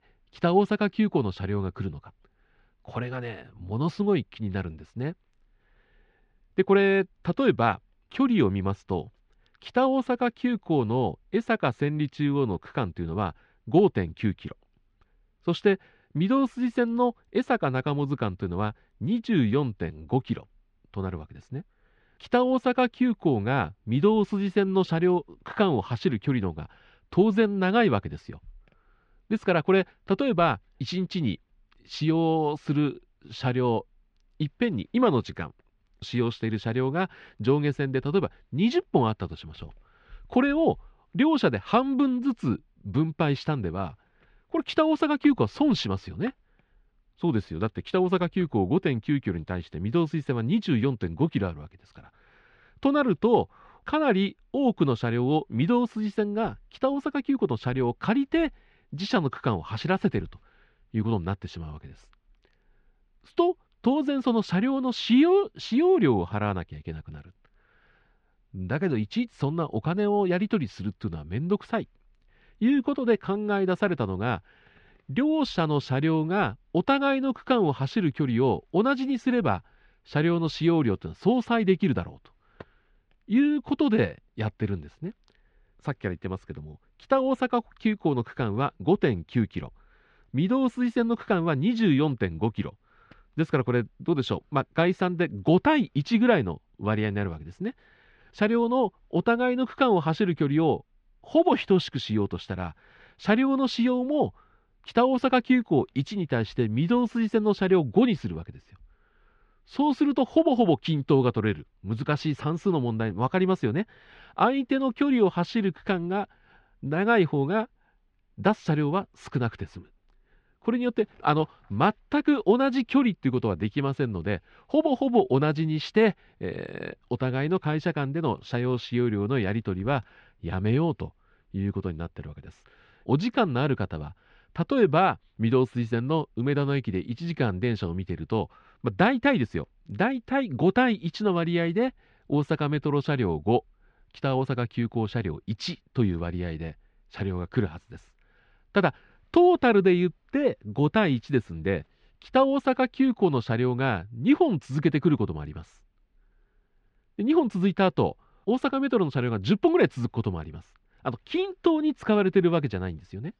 北大阪急行の車両が来るのかこれがねものすごい気になるんですね。でこれ例えば距離を見ますと北大阪急行の江坂千里中央の区間というのは 5.9km そして御堂筋線の江坂中門間というのは 24.5km となるわけですね。北大阪急行がが線のの車両区間を走る距離の方が当然長いわけですよ。ですからこれ例えば一日に使用する車両いっぺんに今の時間使用している車両が上下線で例えば20本あったとしましょうこれを両者で半分ずつ分配したんではこれ北大阪急行は損しますよねそうですよだって北大阪急行5 9キロに対して御堂筋線は 24.5km あるわけですからとなるとかなり多くの車両を御堂筋線が北大阪急行の車両を借りて自社の区間を走らせているということになってしまうわけですすると当然その車両の使用,使用料を払わなきゃいけなくなるだけどいちいちそんなお金をやり取りするっていうのは面倒くさいということで考え出されたのが両者の車両がお互いの区間を走る距離を同じにすれば車両の使用量というのは相殺できるだろうということでやってるんですねさっきから言ってますけども北大阪急行の区間は 5.9km 御堂水線の区間は 24.5km ですからこれどうでしょう、まあ、概算で5対1ぐらいの割合になるわけですね車両のお互いの区間を走る距離をほぼ等しくしようとしたら車両の使用も北大阪急行1に対して御堂筋線の車両を5にするわけですよ。そうするとほぼほぼ均等が取れる。難しい算数の問題、分かりますよね。相手の距離を走る区間が長い方が出す車両は少なくて済む。これによって、あの、全く同じ距離っていうことはできませんので、ほぼほぼ同じにして、えー、お互いの会社間での車両使用量のやり取りはやめようということになっているわけです。お時間のある方は例えば御堂筋線の梅田の駅で1時間電車を見てると、まあ、大体ですよ大体5対1の割合で大阪メトロ車両5北大阪急行車両1という割合で車両が来るはずですただトータルで言って5対1ですんで北大阪急行の車両が2本続けてくることもありますで2本続いた後大阪メトロの車両が10本ぐらい続くこともありますあの均等に使わわれているわけじゃないんですよね